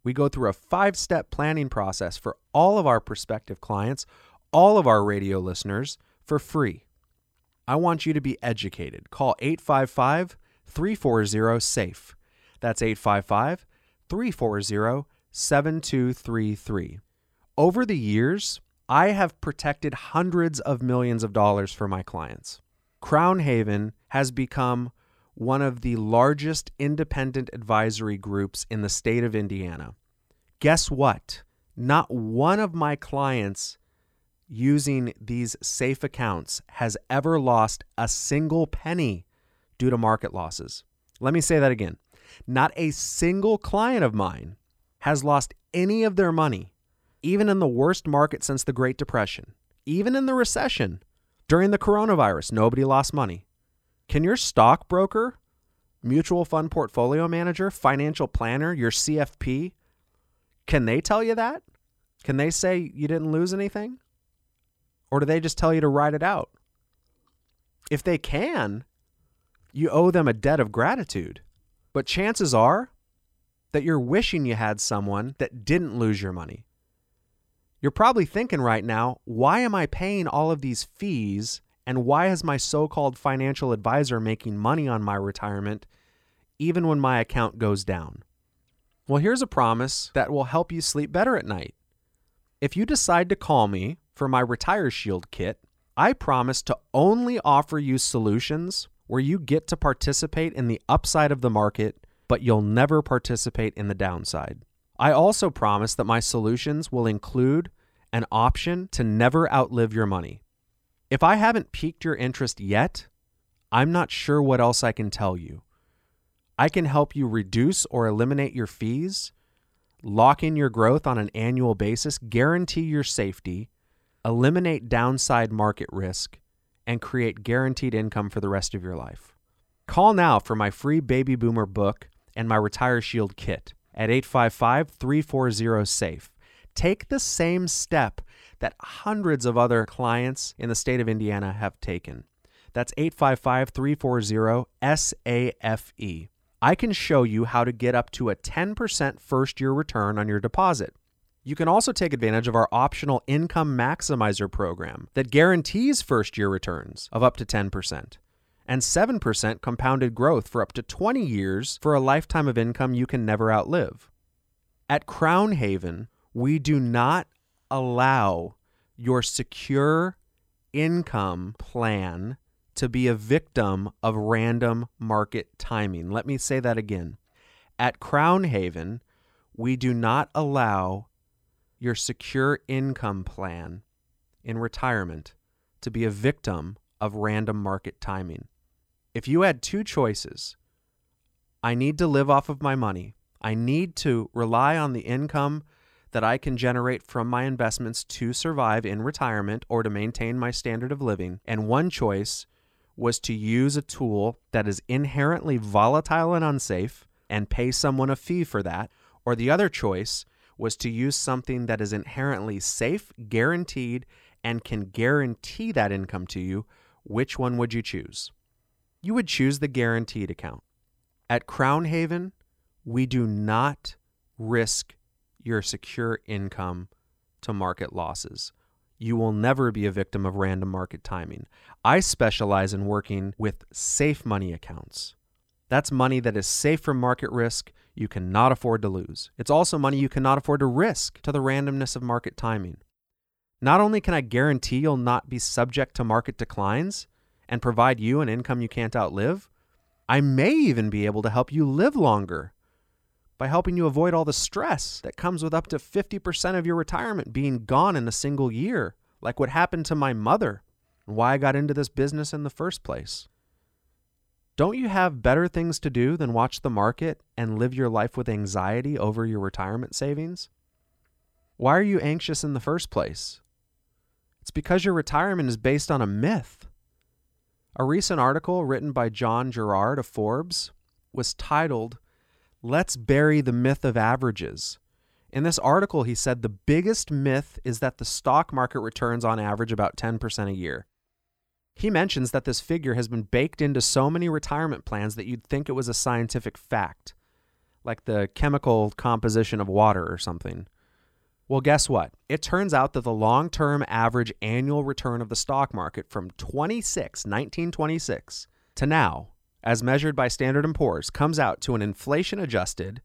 We go through a five step planning process for all of our prospective clients, all of our radio listeners for free. I want you to be educated. Call 855 340 SAFE. That's 855 340 7233. Over the years, I have protected hundreds of millions of dollars for my clients. Crown Haven has become one of the largest independent advisory groups in the state of Indiana. Guess what? Not one of my clients using these safe accounts has ever lost a single penny due to market losses. Let me say that again. Not a single client of mine has lost any of their money even in the worst market since the great depression, even in the recession, during the coronavirus, nobody lost money. can your stockbroker, mutual fund portfolio manager, financial planner, your cfp, can they tell you that? can they say you didn't lose anything? or do they just tell you to ride it out? if they can, you owe them a debt of gratitude. but chances are that you're wishing you had someone that didn't lose your money. You're probably thinking right now, why am I paying all of these fees and why is my so called financial advisor making money on my retirement even when my account goes down? Well, here's a promise that will help you sleep better at night. If you decide to call me for my Retire Shield kit, I promise to only offer you solutions where you get to participate in the upside of the market, but you'll never participate in the downside. I also promise that my solutions will include an option to never outlive your money. If I haven't piqued your interest yet, I'm not sure what else I can tell you. I can help you reduce or eliminate your fees, lock in your growth on an annual basis, guarantee your safety, eliminate downside market risk, and create guaranteed income for the rest of your life. Call now for my free Baby Boomer book and my Retire Shield kit. At 855 340 SAFE. Take the same step that hundreds of other clients in the state of Indiana have taken. That's 855 340 SAFE. I can show you how to get up to a 10% first year return on your deposit. You can also take advantage of our optional income maximizer program that guarantees first year returns of up to 10%. And 7% compounded growth for up to 20 years for a lifetime of income you can never outlive. At Crown Haven, we do not allow your secure income plan to be a victim of random market timing. Let me say that again. At Crown Haven, we do not allow your secure income plan in retirement to be a victim of random market timing. If you had two choices, I need to live off of my money, I need to rely on the income that I can generate from my investments to survive in retirement or to maintain my standard of living, and one choice was to use a tool that is inherently volatile and unsafe and pay someone a fee for that, or the other choice was to use something that is inherently safe, guaranteed, and can guarantee that income to you, which one would you choose? You would choose the guaranteed account. At Crownhaven, we do not risk your secure income to market losses. You will never be a victim of random market timing. I specialize in working with safe money accounts. That's money that is safe from market risk you cannot afford to lose. It's also money you cannot afford to risk to the randomness of market timing. Not only can I guarantee you'll not be subject to market declines, and provide you an income you can't outlive, I may even be able to help you live longer by helping you avoid all the stress that comes with up to 50% of your retirement being gone in a single year, like what happened to my mother and why I got into this business in the first place. Don't you have better things to do than watch the market and live your life with anxiety over your retirement savings? Why are you anxious in the first place? It's because your retirement is based on a myth a recent article written by john gerard of forbes was titled let's bury the myth of averages in this article he said the biggest myth is that the stock market returns on average about 10 percent a year he mentions that this figure has been baked into so many retirement plans that you'd think it was a scientific fact like the chemical composition of water or something well guess what it turns out that the long-term average annual return of the stock market from 26 1926 to now as measured by standard and poor's comes out to an inflation-adjusted